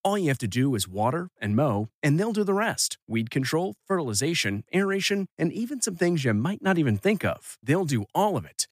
All you have to do is water and mow, and they'll do the rest: weed control, fertilization, aeration, and even some things you might not even think of. They'll do all of it,